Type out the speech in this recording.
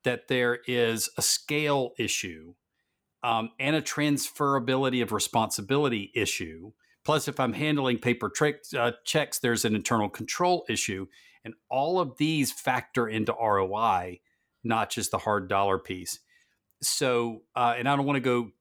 that there is a scale issue um, and a transferability of responsibility issue plus if i'm handling paper tra- uh, checks there's an internal control issue and all of these factor into roi not just the hard dollar piece so uh, and i don't want to go